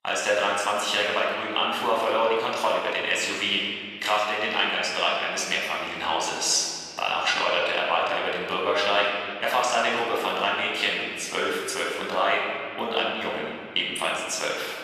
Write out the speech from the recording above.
als der 23-Jährige bei Grün anfuhr, verlor er die Kontrolle über den SUV, krachte in den Eingangsbereich eines Mehrfamilienhauses. Danach schleuderte er weiter über den Bürgersteig, erfasste eine Gruppe von drei Mädchen, zwölf, zwölf und drei, und einem Jungen, ebenfalls zwölf.